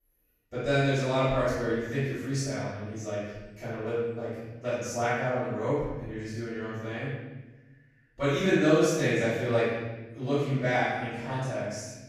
But then there's a lot of parts where you think you're freestyling and he's like kind of li- like letting slack out on the rope and you're just doing your own thing. But even those things I feel like looking back in context,